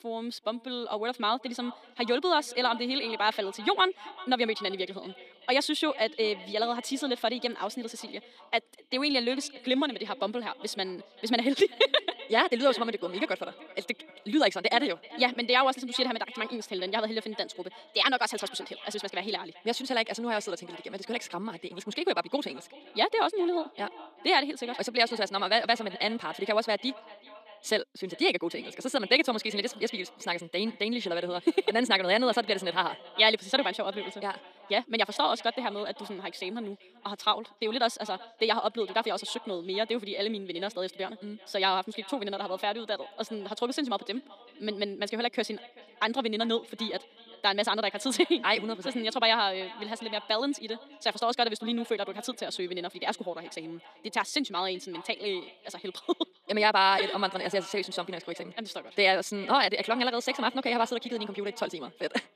Bumble og Word of Mouth, det ligesom har hjulpet os, eller om det hele egentlig bare er faldet til jorden, når vi har mødt hinanden i virkeligheden. Og jeg synes jo, at øh, vi allerede har tisset lidt for det igennem afsnittet, Cecilia, at det er jo egentlig er lykkedes glimrende med det her Bumble her, hvis man hvis man er heldig. ja, det lyder jo som om, at det er gået mega godt for dig. Eller det lyder ikke sådan. Det er det jo. Ja, men det er jo også, ligesom du siger det her med, at der er rigtig mange engelsk held. Jeg har været heldig at finde en dansk gruppe. Det er nok også 50 procent held, altså, hvis man skal være helt ærlig. Men jeg synes heller ikke, altså nu har jeg også siddet og tænkt lidt igennem, at det skal heller ikke skræmme mig, at det er engelsk. Måske kunne jeg bare blive god til engelsk. Ja, det er også en mulighed. Ja. Det er det helt sikkert. Og så bliver jeg også nødt til at være sådan, om, hvad, hvad så med den anden part? For det kan jo også være, at de selv synes, at de ikke er gode til engelsk. Og så sidder man begge to måske sådan lidt, jeg, jeg snakker sådan dan Danish, eller hvad det hedder, og den anden snakker noget andet, og så bliver det sådan lidt haha. Ja, lige præcis. Så er det jo bare en sjov oplevelse. Ja. Ja, men jeg forstår også godt det her med, at du sådan har eksamener nu, og har travlt. Det er jo lidt også, altså, det jeg har oplevet, det er derfor, jeg også har søgt noget mere. Det er jo fordi, alle mine veninder er stadig studerende. Mm. Så jeg har jo haft måske to veninder, der har været færdiguddannet, og sådan har trukket sindssygt meget på dem men, men man skal jo heller ikke køre sine andre veninder ned, fordi at der er en masse andre, der ikke har tid til en. Nej, 100 procent. Så sådan, jeg tror bare, jeg har øh, vil have sådan lidt mere balance i det. Så jeg forstår også godt, at hvis du lige nu føler, at du ikke har tid til at søge veninder, fordi det er sgu hårdt at have eksamen. Det tager sindssygt meget af en sådan mental altså, helbred. Jamen, jeg er bare et omvandrende... Altså, jeg ser jo sådan en zombie, når jeg skriver eksamen. Jamen, det står godt. Det er sådan... Åh, er, det, er klokken allerede 6 om aftenen? Okay, jeg har bare siddet og kigget ind i en computer i 12 timer. Fedt.